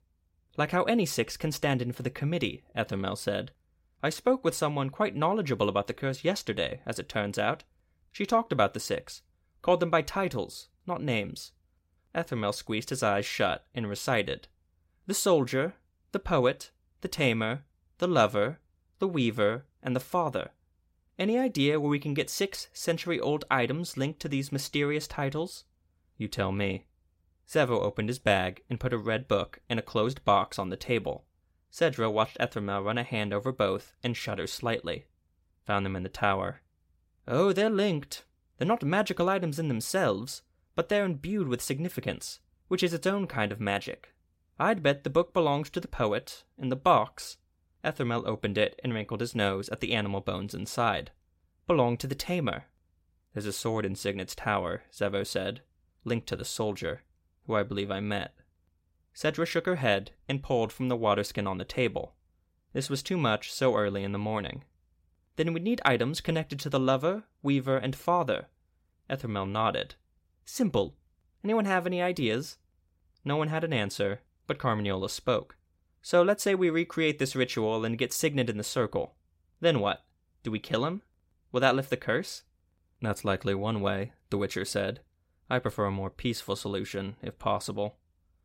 Like how any six can stand in for the committee, Ethermel said. I spoke with someone quite knowledgeable about the curse yesterday, as it turns out. She talked about the six, called them by titles, not names. Ethermel squeezed his eyes shut and recited The soldier, the poet, the tamer, the lover, the weaver, and the father. Any idea where we can get six century old items linked to these mysterious titles? You tell me. Zevo opened his bag and put a red book and a closed box on the table. Cedra watched Ethermel run a hand over both and shudder slightly. Found them in the tower. Oh, they're linked. They're not magical items in themselves, but they're imbued with significance, which is its own kind of magic. I'd bet the book belongs to the poet, and the box. Ethermel opened it and wrinkled his nose at the animal bones inside. Belong to the tamer. There's a sword in Signet's tower, Zevo said, linked to the soldier. Who I believe I met, Cedra shook her head and pulled from the water skin on the table. This was too much so early in the morning. Then we would need items connected to the lover, weaver, and father. Ethermel nodded. Simple. Anyone have any ideas? No one had an answer, but Carminiola spoke. So let's say we recreate this ritual and get signet in the circle. Then what? Do we kill him? Will that lift the curse? That's likely one way. The witcher said. I prefer a more peaceful solution, if possible.